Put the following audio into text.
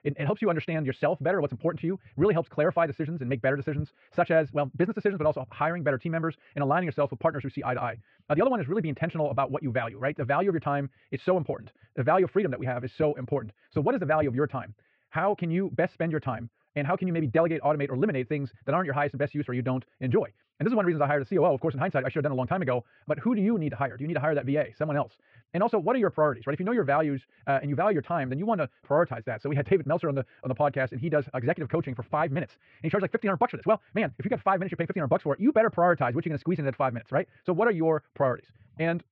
it, it helps you understand yourself better, what's important to you, really helps clarify decisions and make better decisions, such as, well, business decisions, but also hiring better team members and aligning yourselves with partners who see eye to eye. The other one is really be intentional about what you value, right? The value of your time is so important. The value of freedom that we have is so important. So what is the value of your time? How can you best spend your time? And how can you maybe delegate, automate or eliminate things that aren't your highest and best use or you don't enjoy? And this is one of the reasons I hired a COO. Of course, in hindsight, I should have done it a long time ago. But who do you need to hire? Do you need to hire that VA, someone else? And also, what are your priorities, right? If you know your values uh, and you value your time, then you want to prioritize that. So we had David Meltzer on the, on the podcast, and he does executive coaching for five minutes, and he charges like fifteen hundred bucks for this. Well, man, if you got five minutes, you're paying fifteen hundred bucks for it. You better prioritize what you're going to squeeze in at five minutes, right? So, what are your priorities, and